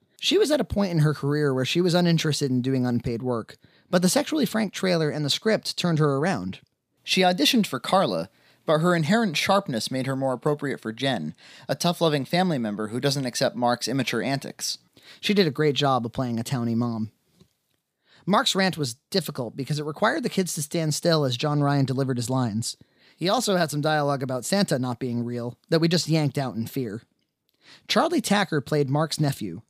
She was at a point in her career where she was uninterested in doing unpaid work, but the sexually frank trailer and the script turned her around. She auditioned for Carla, but her inherent sharpness made her more appropriate for Jen, a tough loving family member who doesn't accept Mark's immature antics. She did a great job of playing a towny mom. Mark's rant was difficult because it required the kids to stand still as John Ryan delivered his lines. He also had some dialogue about Santa not being real that we just yanked out in fear. Charlie Tacker played Mark's nephew,